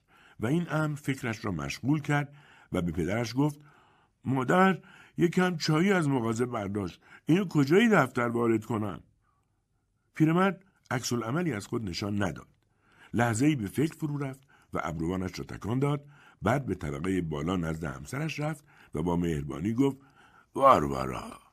و این ام فکرش را مشغول کرد و به پدرش گفت مادر یک کم چایی از مغازه برداشت اینو کجایی دفتر وارد کنم پیرمرد عکس عملی از خود نشان نداد لحظه ای به فکر فرو رفت و ابروانش را تکان داد بعد به طبقه بالا نزد همسرش رفت و با مهربانی گفت واروارا